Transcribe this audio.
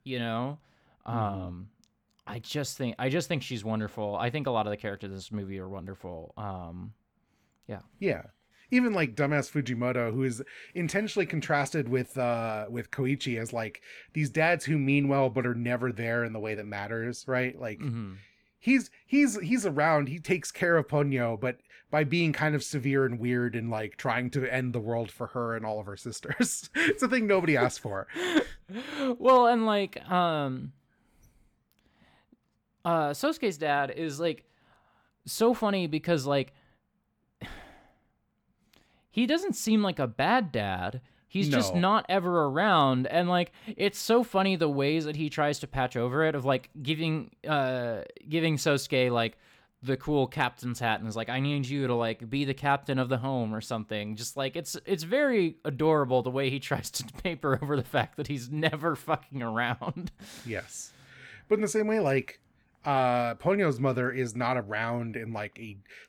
you know mm-hmm. um i just think i just think she's wonderful i think a lot of the characters in this movie are wonderful um yeah yeah even like dumbass Fujimoto, who is intentionally contrasted with uh, with Koichi, as like these dads who mean well but are never there in the way that matters, right? Like mm-hmm. he's he's he's around. He takes care of Ponyo, but by being kind of severe and weird and like trying to end the world for her and all of her sisters, it's a thing nobody asked for. well, and like, um uh, Sosuke's dad is like so funny because like. He doesn't seem like a bad dad. He's no. just not ever around. And like it's so funny the ways that he tries to patch over it of like giving uh giving Sosuke like the cool captain's hat and is like I need you to like be the captain of the home or something. Just like it's it's very adorable the way he tries to paper over the fact that he's never fucking around. Yes. But in the same way like uh ponyo's mother is not around in like a